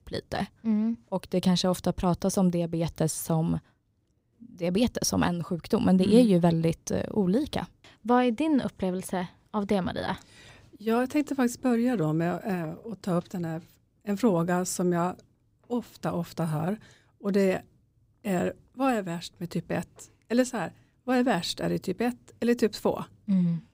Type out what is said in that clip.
lite. Mm. Och det kanske ofta pratas om diabetes som diabetes, som en sjukdom. Men det mm. är ju väldigt olika. Vad är din upplevelse av det Maria? jag tänkte faktiskt börja då med att ta upp den här, en fråga som jag ofta, ofta hör. Och det är, vad är värst med typ 1? Eller så här, vad är värst? Är det typ 1 eller typ 2? Mm.